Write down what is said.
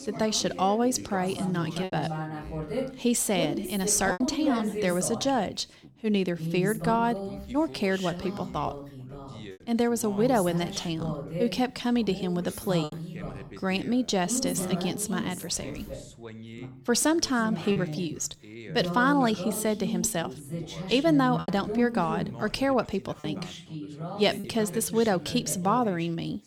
that they should always pray and not give up. He said, In a certain town there was a judge who neither feared God nor cared what people thought. And there was a widow in that town who kept coming to him with a plea, Grant me justice against my adversary. For some time he refused, but finally he said to himself, Even though I don't fear God or care what people think, yet because this widow keeps bothering me,